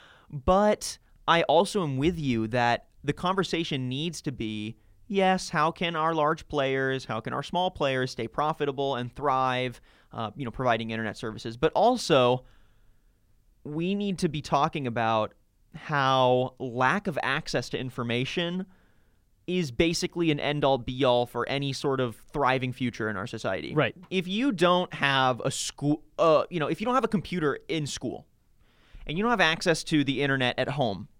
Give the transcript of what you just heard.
But I also am with you that the conversation needs to be yes, how can our large players, how can our small players stay profitable and thrive, uh, you know, providing internet services? But also, we need to be talking about how lack of access to information. Is basically an end all be all for any sort of thriving future in our society. Right. If you don't have a school, uh, you know, if you don't have a computer in school and you don't have access to the internet at home,